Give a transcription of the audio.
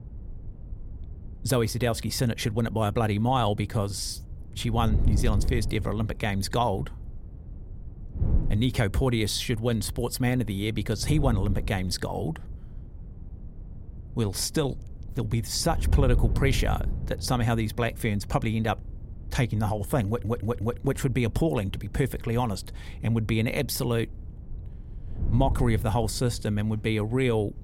Zoe Sadowski should win it by a bloody mile because she won New Zealand's first ever Olympic Games gold, and Nico Porteous should win Sportsman of the Year because he won Olympic Games gold. Will still there'll be such political pressure that somehow these black ferns probably end up taking the whole thing, which would be appalling to be perfectly honest, and would be an absolute. Mockery of the whole system and would be a real